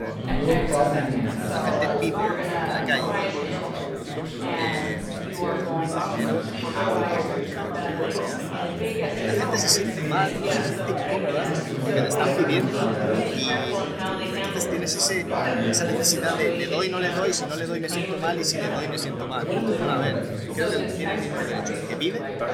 O sea, la, cuando la gente pide en la calle, eh, pues te pide dinero, te pide un cigarro, te pide lo que sea, eh, la gente se siente mal, ¿no? Se siente incómoda porque te están pidiendo y, y entonces tienes ese, esa necesidad de le doy, no le doy, si no le doy me siento mal y si le doy me siento mal. Bueno, a ver, creo que tiene el mismo derecho el que pide